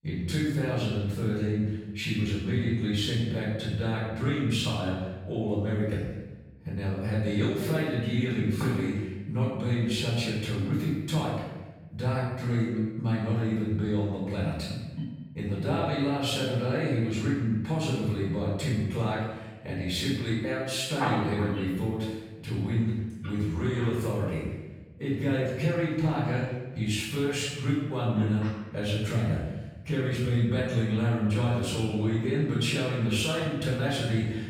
in 2013, she was immediately sent back to Dark Dream Sire, All American. And now, had the ill fated yearling filly not been such a terrific type, Dark Dream may not even be on the planet. In the derby last Saturday, he was ridden positively by Tim Clark, and he simply outstayed oh, Heavenly Thought to win with real authority. It gave Kerry Parker his first Group 1 winner as a trainer. Kerry's been battling laryngitis all weekend, but showing the same tenacity